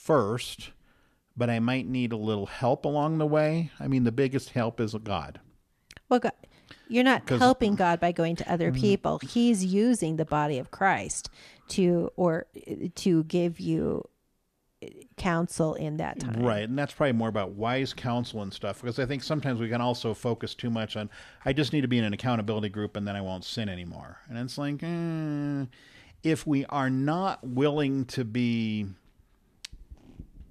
first but i might need a little help along the way i mean the biggest help is god well god you're not helping god by going to other people he's using the body of christ to or to give you counsel in that time right and that's probably more about wise counsel and stuff because i think sometimes we can also focus too much on i just need to be in an accountability group and then i won't sin anymore and it's like mm. if we are not willing to be